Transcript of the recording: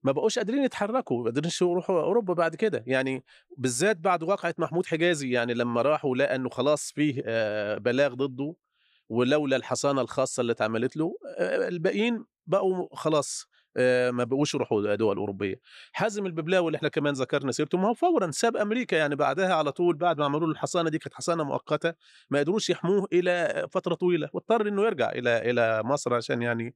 ما بقوش قادرين يتحركوا ما قدرنش يروحوا اوروبا بعد كده يعني بالذات بعد واقعة محمود حجازي يعني لما راحوا لقى انه خلاص فيه بلاغ ضده ولولا الحصانه الخاصه اللي اتعملت له الباقيين بقوا خلاص ما بقوش يروحوا دول أوروبية. حازم الببلاوي اللي احنا كمان ذكرنا سيرته ما هو فورا ساب أمريكا يعني بعدها على طول بعد ما عملوا له الحصانة دي كانت حصانة مؤقتة ما قدروش يحموه إلى فترة طويلة واضطر إنه يرجع إلى إلى مصر عشان يعني